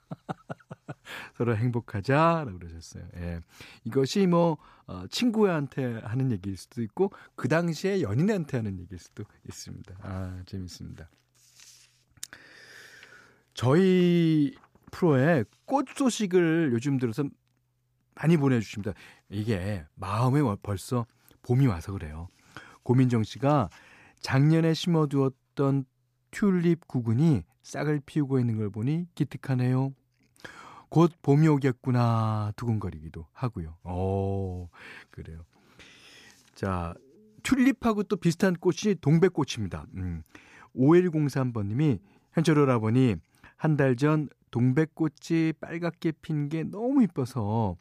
서로 행복하자라고 그러셨어요. 예. 이것이 뭐 어, 친구한테 하는 얘기일 수도 있고 그 당시에 연인한테 하는 얘기일 수도 있습니다. 아 재밌습니다. 저희 프로의 꽃 소식을 요즘 들어서 많이 보내주십니다. 이게 마음에 벌써 봄이 와서 그래요. 고민정 씨가 작년에 심어두었던 튤립 구근이 싹을 피우고 있는 걸 보니 기특하네요. 곧 봄이 오겠구나 두근거리기도 하고요. 어 그래요. 자, 튤립하고 또 비슷한 꽃이 동백꽃입니다. 음, 5 1 0 3번님이 현재로라 보니 한달 전. 동백꽃이 빨갛게 핀게 너무 이뻐서